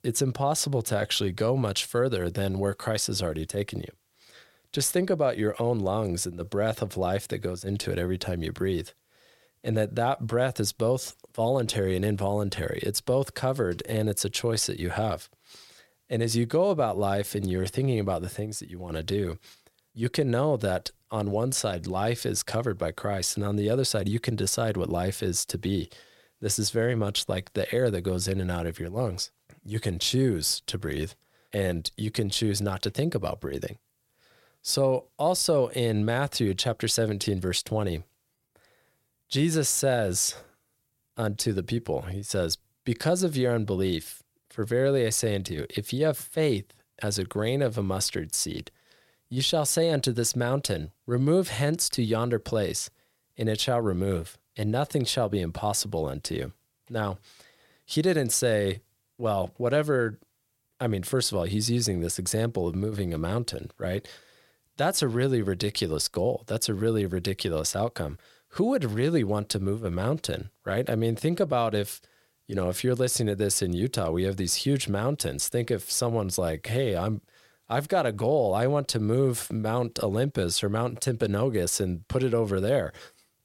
it's impossible to actually go much further than where Christ has already taken you. Just think about your own lungs and the breath of life that goes into it every time you breathe. And that that breath is both voluntary and involuntary, it's both covered and it's a choice that you have. And as you go about life and you're thinking about the things that you want to do, you can know that on one side life is covered by Christ and on the other side you can decide what life is to be. This is very much like the air that goes in and out of your lungs. You can choose to breathe and you can choose not to think about breathing. So also in Matthew chapter 17 verse 20, Jesus says unto the people, he says, "Because of your unbelief for verily I say unto you, if ye have faith as a grain of a mustard seed, you shall say unto this mountain, remove hence to yonder place, and it shall remove, and nothing shall be impossible unto you. Now, he didn't say, Well, whatever I mean, first of all, he's using this example of moving a mountain, right? That's a really ridiculous goal. That's a really ridiculous outcome. Who would really want to move a mountain, right? I mean, think about if you know, if you're listening to this in Utah, we have these huge mountains. Think if someone's like, Hey, I'm I've got a goal. I want to move Mount Olympus or Mount Timpanogos and put it over there.